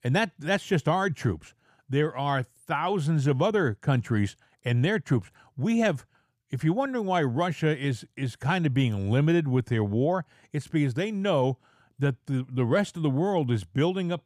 and that that's just our troops. There are thousands of other countries and their troops. We have, if you're wondering why russia is is kind of being limited with their war, it's because they know that the, the rest of the world is building up